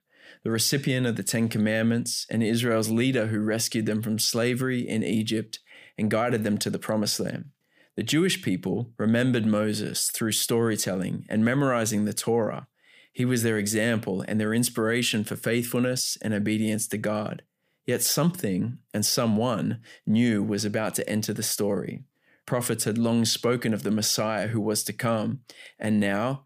the recipient of the Ten Commandments, and Israel's leader who rescued them from slavery in Egypt and guided them to the Promised Land. The Jewish people remembered Moses through storytelling and memorizing the Torah. He was their example and their inspiration for faithfulness and obedience to God. Yet something and someone knew was about to enter the story. Prophets had long spoken of the Messiah who was to come, and now